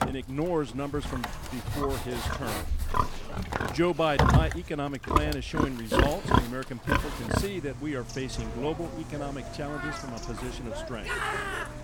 and ignores numbers from before his term. Joe Biden, my economic plan is showing results, and the American people can see that we are facing global economic challenges from a position of strength.